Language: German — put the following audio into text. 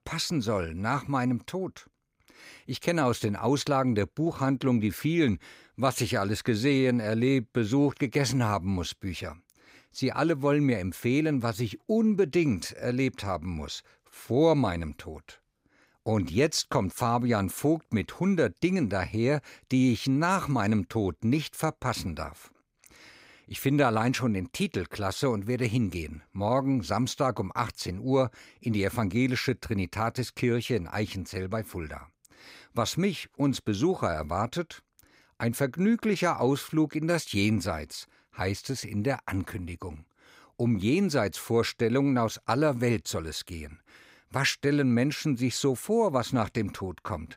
soll nach meinem Tod. Ich kenne aus den Auslagen der Buchhandlung die vielen, was ich alles gesehen, erlebt, besucht, gegessen haben muss, Bücher. Sie alle wollen mir empfehlen, was ich unbedingt erlebt haben muss vor meinem Tod. Und jetzt kommt Fabian Vogt mit hundert Dingen daher, die ich nach meinem Tod nicht verpassen darf. Ich finde allein schon den Titelklasse und werde hingehen. Morgen Samstag um 18 Uhr in die Evangelische Trinitatiskirche in Eichenzell bei Fulda. Was mich uns Besucher erwartet? Ein vergnüglicher Ausflug in das Jenseits heißt es in der Ankündigung. Um Jenseitsvorstellungen aus aller Welt soll es gehen. Was stellen Menschen sich so vor, was nach dem Tod kommt?